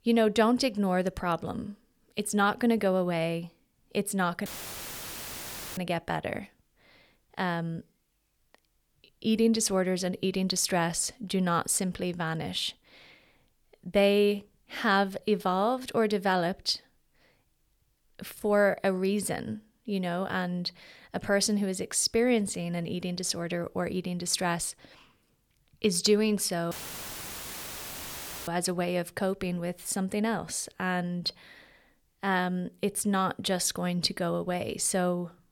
you know, don't ignore the problem. It's not going to go away. It's not going to get better. Um, eating disorders and eating distress do not simply vanish. They have evolved or developed for a reason, you know, and. A person who is experiencing an eating disorder or eating distress is doing so as a way of coping with something else. And um, it's not just going to go away. So,